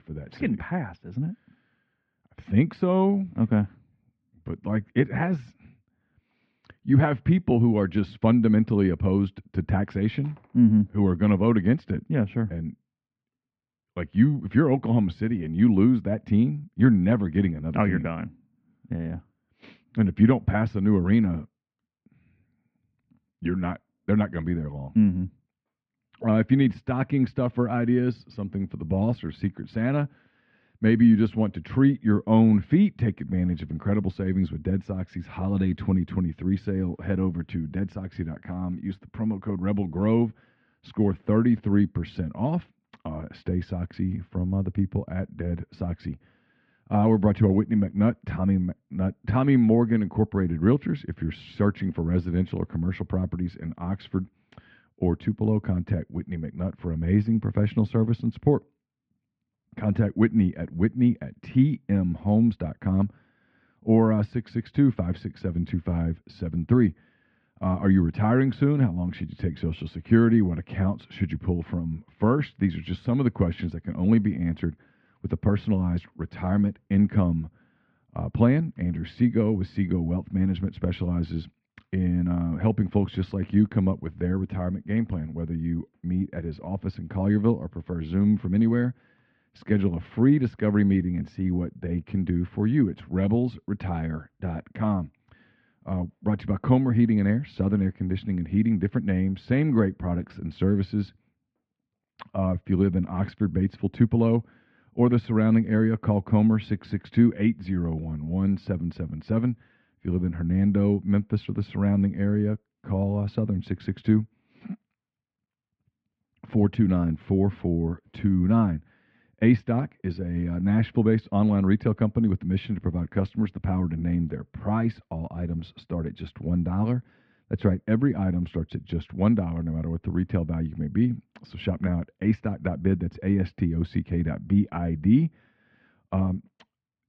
for that. It's city. getting past, isn't it? I think so. Okay. But like, it has you have people who are just fundamentally opposed to taxation mm-hmm. who are going to vote against it yeah sure and like you if you're oklahoma city and you lose that team you're never getting another oh team. you're done yeah and if you don't pass a new arena you're not they're not going to be there long mm-hmm. uh, if you need stocking stuff or ideas something for the boss or secret santa Maybe you just want to treat your own feet. Take advantage of incredible savings with Dead Soxy's Holiday 2023 Sale. Head over to deadsoxy.com. Use the promo code Rebel Grove, score 33% off. Uh, stay soxy from other people at Dead Soxie. Uh, we're brought to you by Whitney McNutt, Tommy McNutt, Tommy Morgan Incorporated Realtors. If you're searching for residential or commercial properties in Oxford or Tupelo, contact Whitney McNutt for amazing professional service and support. Contact Whitney at Whitney at tmhomes.com or 662 567 2573. Are you retiring soon? How long should you take Social Security? What accounts should you pull from first? These are just some of the questions that can only be answered with a personalized retirement income uh, plan. Andrew Segoe with Segoe Wealth Management specializes in uh, helping folks just like you come up with their retirement game plan, whether you meet at his office in Collierville or prefer Zoom from anywhere. Schedule a free discovery meeting and see what they can do for you. It's RebelsRetire.com. Uh, brought to you by Comer Heating and Air, Southern Air Conditioning and Heating, different names, same great products and services. Uh, if you live in Oxford, Batesville, Tupelo, or the surrounding area, call Comer 662 801 1777. If you live in Hernando, Memphis, or the surrounding area, call uh, Southern 662 429 4429. A-Stock is a uh, Nashville-based online retail company with the mission to provide customers the power to name their price. All items start at just $1. That's right, every item starts at just $1, no matter what the retail value may be. So shop now at astock.bid, that's A-S-T-O-C-K dot B-I-D, um,